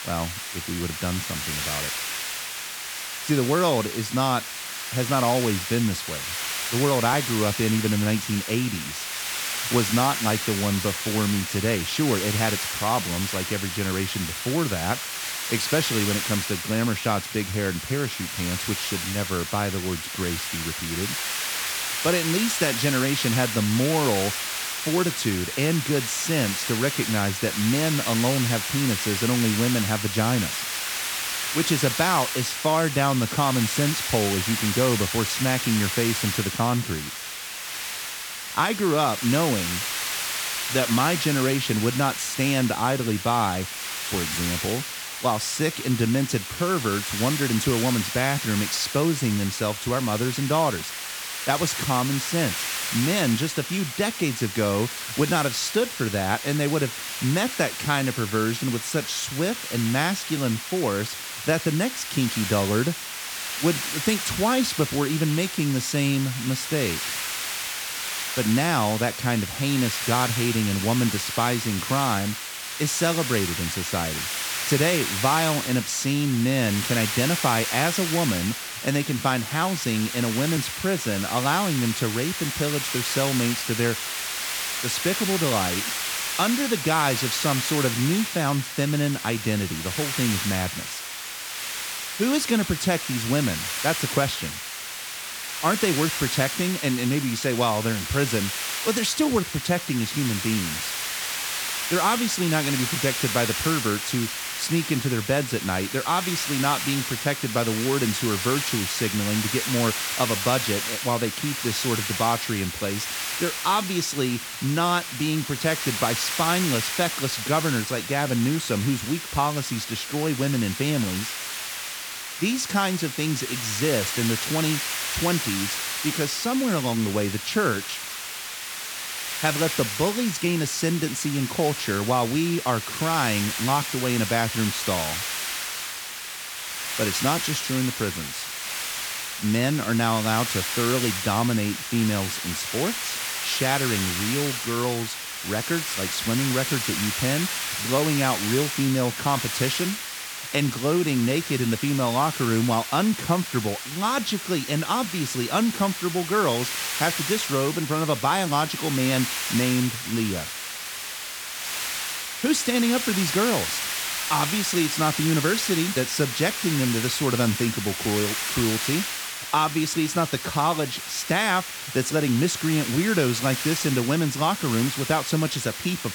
well, if we would have done something about it. See, the world is not has not always been this way. The world I grew up in, even in the 1980s was not like the one before me today. Sure, it had its problems like every generation before that, especially when it comes to glamour shots, big hair and parachute pants which should never by the Lord's grace be repeated. But at least that generation had the moral fortitude and good sense to recognize that men alone have penises and only women have vaginas, which is about as far down the common sense pole as you can go before smacking your face into the concrete. I grew up knowing that my generation would not stand idly by, for example, while sick and demented perverts wandered into a woman's bathroom exposing themselves to our mothers and daughters. That was common sense. Men just a few decades ago would not have stood for that, and they would have met that kind of perversion with such swift and masculine force that the next kinky dullard would think twice before even making the same mistake. But now that kind of heinous, God hating, and woman despising crime is celebrated in society. Today, vile and obscene men can identify as a woman and they can find housing in a women's prison, allowing them to rape and pillage their cellmates to their despicable delight under the guise of some sort of newfound feminine identity. The whole thing is madness. Who is going to protect these women? That's a question. Aren't they worth protecting? And, and maybe you say, well, they're in prison. Well, they're still worth protecting as human beings. They're obviously not going to be protected by the perverts who sneak into their beds at night. They're obviously not being protected by the wardens who are virtuous signaling to get more of a budget while they keep this sort of debauchery in place. They're obviously not being protected by spineless, feckless governors like Gavin Newsom whose weak policies destroy women and families. These kinds of things exist in the 20... 20- 20s because somewhere along the way the church have let the bullies gain ascendancy in culture while we are crying locked away in a bathroom stall but it's not just true in the prisons men are now allowed to thoroughly dominate females in sports shattering real girls records like swimming records at UPenn blowing out real female competition and gloating naked in the female locker room while uncomfortable, logically and obviously uncomfortable girls have to disrobe in front of a biological man named Leah. Who's standing up for these girls? Obviously, it's not the university that's subjecting them to this sort of unthinkable cruel- cruelty. Obviously, it's not the college staff that's letting miscreant weirdos like this into women's locker rooms without so much as a peep of